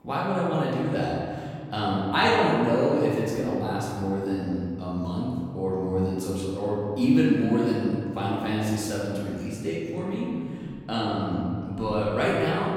why would I wanna do that? Um, I don't know if it's gonna last more than a month or more than social or even more than Final Fantasy sevens release date for me. Mm-hmm. Um, but right now